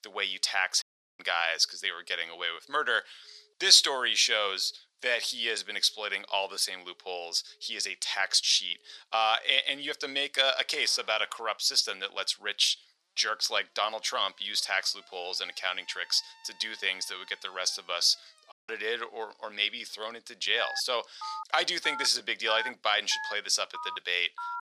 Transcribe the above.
the way you tax hedge fund guys because they were getting away with murder. This story shows that he has been exploiting all the same loopholes. He is a tax cheat, uh, and, and you have to make a, a case about a corrupt system that lets rich jerks like Donald Trump use tax loopholes and accounting tricks to do things that would get the rest of us audited or or maybe thrown into jail. So i do think this is a big deal i think biden should play this up at the debate